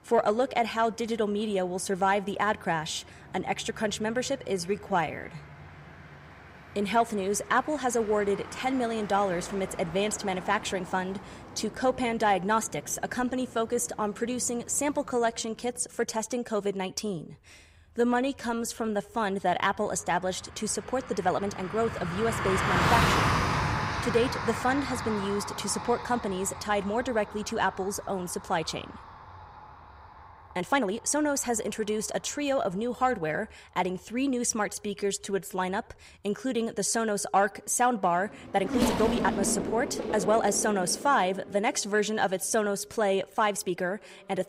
For a look at how digital media will survive the ad crash, an extra crunch membership is required. In health news, Apple has awarded $10 million from its advanced manufacturing fund to Copan Diagnostics, a company focused on producing sample collection kits for testing COVID-19. The money comes from the fund that Apple established to support the development and growth of U.S.-based manufacturing. To date, the fund has been used to support companies tied more directly to Apple's own supply chain. And finally, Sonos has introduced a trio of new hardware, adding three new smart speakers to its lineup, including the Sonos Arc Soundbar that includes Dolby Atmos support, as well as Sonos 5, the next version of its Sonos Play 5 speaker, and a